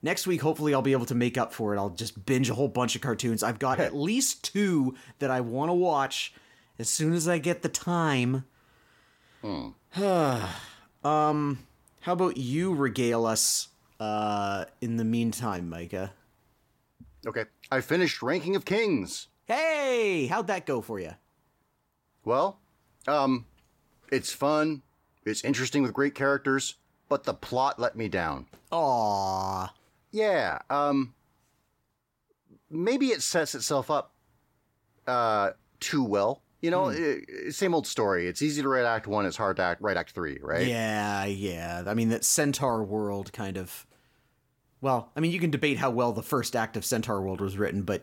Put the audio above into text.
next week hopefully i'll be able to make up for it i'll just binge a whole bunch of cartoons i've got at least two that i want to watch as soon as i get the time mm. Um, how about you regale us uh, in the meantime micah okay i finished ranking of kings hey how'd that go for you well um, it's fun it's interesting with great characters, but the plot let me down. Ah, yeah. Um, maybe it sets itself up uh, too well. You know, mm. it, it, same old story. It's easy to write Act One. It's hard to act, write Act Three, right? Yeah, yeah. I mean, that Centaur World kind of. Well, I mean, you can debate how well the first act of Centaur World was written, but